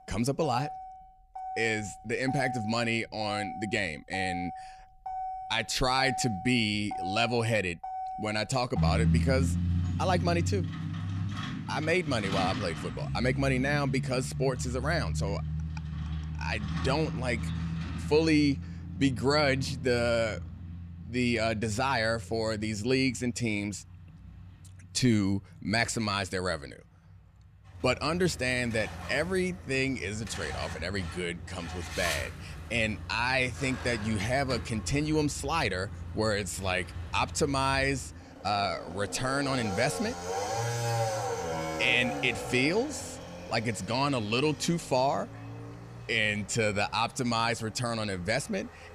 comes up a lot. Is the impact of money on the game, and I try to be level-headed when I talk about it because I like money too. I made money while I played football. I make money now because sports is around. So I don't like fully begrudge the the uh, desire for these leagues and teams to maximize their revenue. But understand that everything is a trade off and every good comes with bad. And I think that you have a continuum slider where it's like optimize uh, return on investment. And it feels like it's gone a little too far into the optimized return on investment.